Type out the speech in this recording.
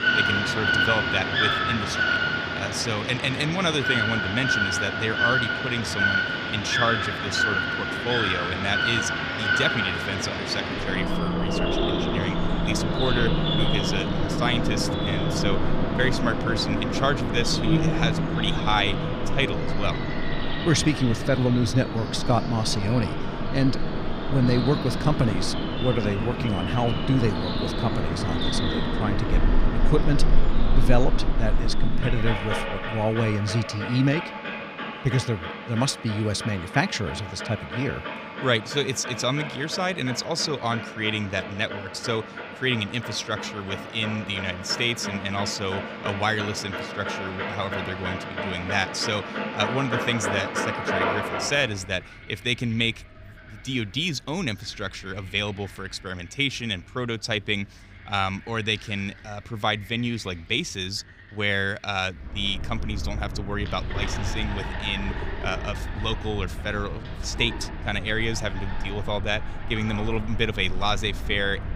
they can sort of develop that with industry uh, so, and, and, and one other thing I wanted to mention is that they're already putting someone in charge of this sort of portfolio, and that is the Deputy Defense Undersecretary for Research and Engineering, Lisa Porter, who is a, a scientist and so very smart person in charge of this who has a pretty high title as well. We're speaking with Federal News Network Scott Massioni. And when they work with companies, what are they working on? How do they work with companies on this? Are they trying to get equipment? Developed that is competitive with what Huawei and ZTE make because there there must be US manufacturers of this type of gear. Right. So it's, it's on the gear side and it's also on creating that network. So creating an infrastructure within the United States and, and also a wireless infrastructure, however, they're going to be doing that. So uh, one of the things that Secretary Griffin said is that if they can make the DoD's own infrastructure available for experimentation and prototyping. Um, or they can uh, provide venues like bases where uh, the companies don't have to worry about licensing within uh, of local or federal, state kind of areas, having to deal with all that, giving them a little bit of a laissez faire uh,